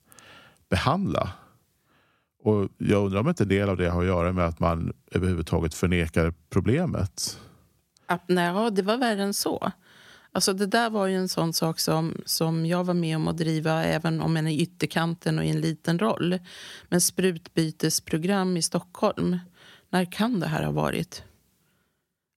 behandla. Och Jag undrar om inte en del av det har att göra med att man överhuvudtaget förnekar problemet. Ja, det var värre än så. Alltså det där var ju en sån sak som, som jag var med om att driva även om en i ytterkanten och i en liten roll. Men sprutbytesprogram i Stockholm, när kan det här ha varit?